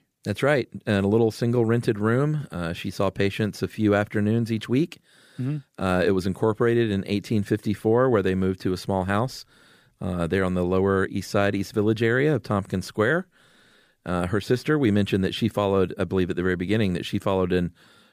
That's right. And a little single rented room. Uh, She saw patients a few afternoons each week. Mm -hmm. Uh, It was incorporated in 1854, where they moved to a small house uh, there on the lower East Side, East Village area of Tompkins Square. Uh, Her sister, we mentioned that she followed, I believe at the very beginning, that she followed in